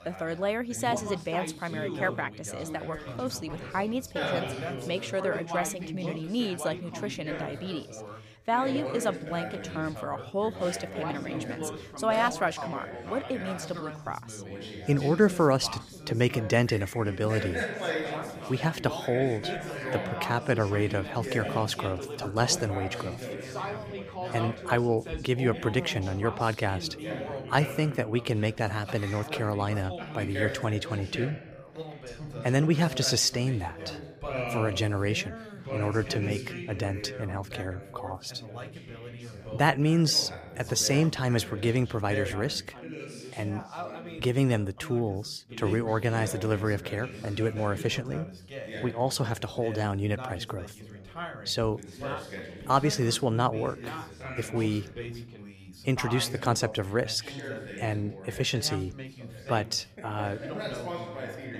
the third layer he says is advanced primary care practices that work closely with high needs patients to make sure they're addressing community needs like nutrition and diabetes value is a blanket term for a whole host of payment arrangements so i asked raj kumar what it means to blue cross. in order for us to, to make a dent in affordability we have to hold. The per capita rate of healthcare cost growth to less than wage growth. And I will give you a prediction on your podcast. I think that we can make that happen in North Carolina by the year 2022. And then we have to sustain that for a generation in order to make a dent in healthcare cost. That means at the same time as we're giving providers risk and giving them the tools to reorganize the delivery of care and do it more efficiently we also have to hold down unit price growth. so obviously this will not work if we introduce the concept of risk and efficiency, but uh,